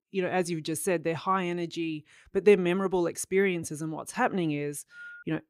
You know, as you've just said, they're high energy, but they're memorable experiences. And what's happening is, you know,